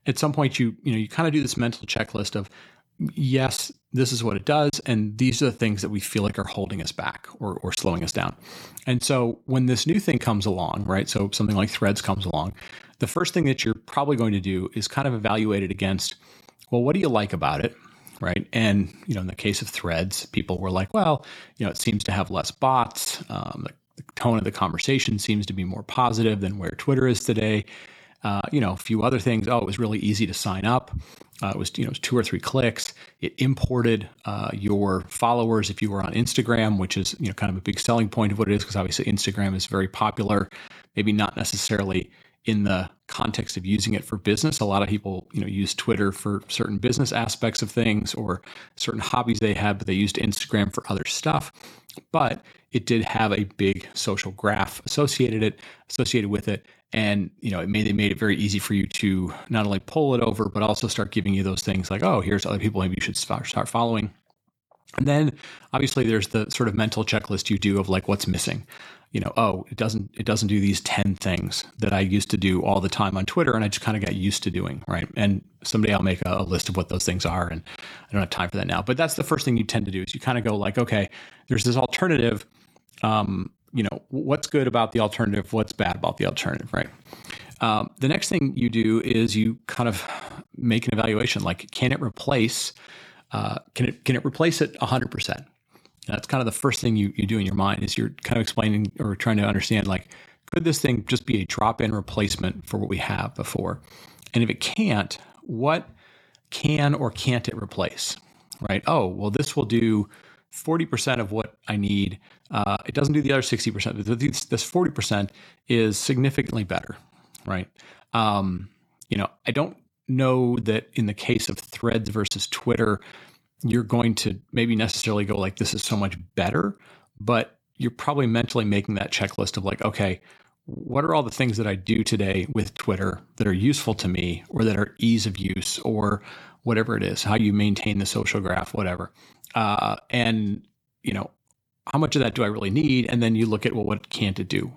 at some point you you know you kind of do this mental checklist of Yes, this is what it does. And these are the things that we feel like are holding us back or, or slowing us down. And so when this new thing comes along, right? So something like Threads comes along, the first thing that you're probably going to do is kind of evaluate it against, well, what do you like about it? Right? And, you know, in the case of Threads, people were like, well, you know, it seems to have less bots. Um, the, the tone of the conversation seems to be more positive than where Twitter is today. Uh, you know a few other things. Oh, it was really easy to sign up. Uh, it was you know it was two or three clicks. It imported uh, your followers if you were on Instagram, which is you know kind of a big selling point of what it is because obviously Instagram is very popular. Maybe not necessarily in the context of using it for business. A lot of people you know use Twitter for certain business aspects of things or certain hobbies they have, but they used Instagram for other stuff. But it did have a big social graph associated it, associated with it. And, you know, it may, they made it very easy for you to not only pull it over, but also start giving you those things like, oh, here's other people. Maybe you should start following. And then obviously there's the sort of mental checklist you do of like what's missing, you know, oh, it doesn't, it doesn't do these 10 things that I used to do all the time on Twitter. And I just kind of got used to doing right. And someday I'll make a, a list of what those things are. And I don't have time for that now, but that's the first thing you tend to do is you kind of go like, okay, there's this alternative, um, you know what's good about the alternative. What's bad about the alternative? Right. Um, the next thing you do is you kind of make an evaluation. Like, can it replace? Uh, can it can it replace it hundred percent? That's kind of the first thing you, you do in your mind. Is you're kind of explaining or trying to understand. Like, could this thing just be a drop in replacement for what we have before? And if it can't, what can or can't it replace? Right. Oh well, this will do. 40% of what i need uh, it doesn't do the other 60% but this, this 40% is significantly better right um, you know i don't know that in the case of threads versus twitter you're going to maybe necessarily go like this is so much better but you're probably mentally making that checklist of like okay what are all the things that i do today with twitter that are useful to me or that are ease of use or Whatever it is, how you maintain the social graph, whatever, uh, and you know, how much of that do I really need? And then you look at well, what can't it do?